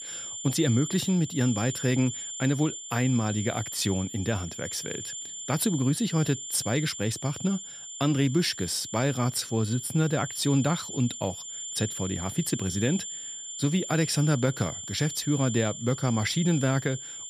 und sie ermöglichen mit ihren Beiträgen eine wohl einmalige Aktion in der Handwerkswelt. Dazu begrüße ich heute zwei Gesprächspartner, André Büschkes, Beiratsvorsitzender der Aktion Dach und auch ZVDH Vizepräsident, sowie Alexander Böcker, Geschäftsführer der Böcker Maschinenwerke